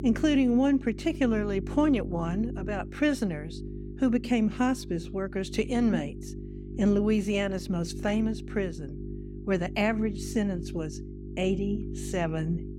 including one particularly poignant one about prisoners who became hospice workers to inmates in Louisiana's most famous prison, where the average sentence was 87